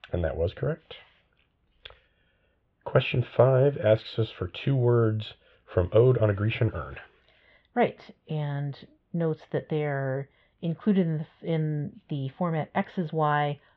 And that was correct. Question five asks us for two words from Ode on a Grecian Urn. Right. And notes that they're included in the, in the format X is Y,